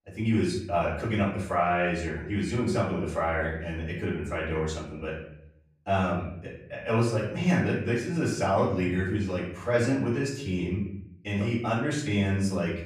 I think he was uh, cooking up the fries or he was doing something with a fryer, and it could have been fried dough or something. But um, it, it was like, man, this is a solid leader who's like present with his team. And he understands like